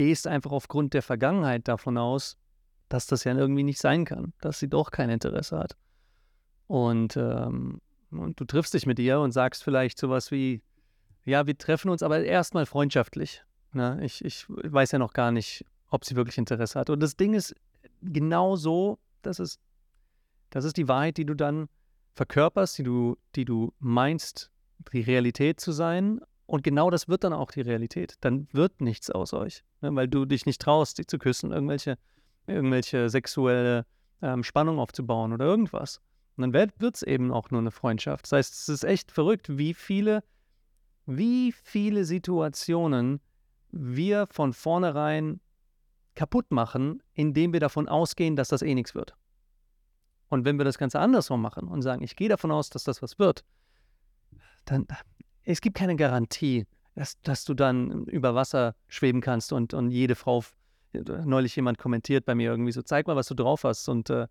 einfach aufgrund der Vergangenheit davon aus, dass das ja irgendwie nicht sein kann, dass sie doch kein Interesse hat. Und, ähm, und du triffst dich mit ihr und sagst vielleicht sowas wie, ja, wir treffen uns aber erstmal freundschaftlich. Na, ich, ich weiß ja noch gar nicht, ob sie wirklich Interesse hat. Und das Ding ist genau so, das ist die Wahrheit, die du dann verkörperst, die du, die du meinst, die Realität zu sein. Und genau das wird dann auch die Realität. Dann wird nichts aus euch, ne, weil du dich nicht traust, dich zu küssen, irgendwelche, irgendwelche sexuelle ähm, Spannung aufzubauen oder irgendwas. Und dann wird es eben auch nur eine Freundschaft. Das heißt, es ist echt verrückt, wie viele, wie viele Situationen wir von vornherein kaputt machen, indem wir davon ausgehen, dass das eh nichts wird. Und wenn wir das Ganze andersrum machen und sagen, ich gehe davon aus, dass das was wird, dann. Es gibt keine Garantie, dass, dass du dann über Wasser schweben kannst und, und jede Frau neulich jemand kommentiert bei mir irgendwie so zeig mal, was du drauf hast und äh,